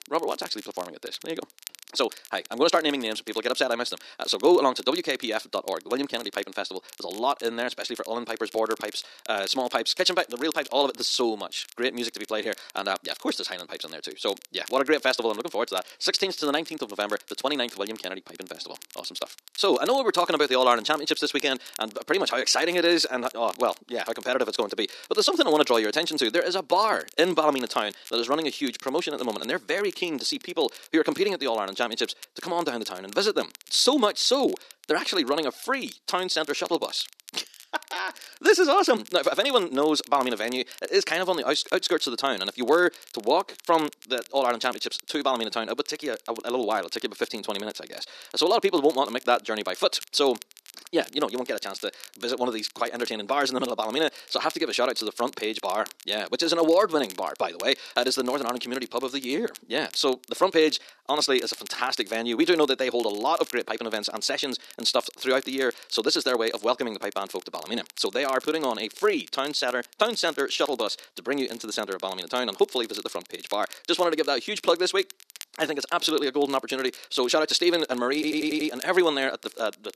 Robert Watt's actually performing at this. There you go. So, hi. I'm going to start naming names. People get upset. I miss them. Uh, so go along to wkpf.org. The William Kennedy Piping Festival. There's a lot in there, especially for Ulster pipers, border pipes, uh small pipes, kitchen pipe, the real pipes. All of it. There's so much great music to be played here. And uh, yeah, of course, there's Highland pipes in there too. So yeah, what a great festival. I'm looking forward to that. Sixteenth to the nineteenth of November. The 29th William Kennedy Piping Festival. Awesome stuff so i know we're talking about the all-ireland championships this weekend and pretty much how exciting it is and oh well yeah how competitive it's going to be but there's something i want to draw your attention to there is a bar in ballymena town that is running a huge promotion at the moment and they're very keen to see people who are competing at the all-ireland championships to come on down the town and visit them so much so they're actually running a free town centre shuttle bus this is awesome! Now, if anyone knows Ballymena venue, it is kind of on the outskirts of the town. And if you were to walk from the All Ireland Championships to Ballymena town, it would take you a, a little while. It would take you about 15, 20 minutes, I guess. And so, a lot of people won't want to make that journey by foot. So, yeah, you know, you won't get a chance to visit one of these quite entertaining bars in the middle of Ballymena. So, I have to give a shout out to the front page bar. Yeah, which is an award winning bar, by the way. Uh, it is the Northern Ireland Community Pub of the Year. Yeah, so the front page, honestly, is a fantastic venue. We do know that they hold a lot of great piping events and sessions and stuff throughout the year. So, this is their way of welcoming the pipe band folk to Ballymena. So, they are putting on a free town centre town center shuttle bus to bring you into the centre of Ballymena town and hopefully visit the front page bar. Just wanted to give that a huge plug this week. I think it's absolutely a golden opportunity. So shout out to Stephen and Marie and everyone there at the uh, the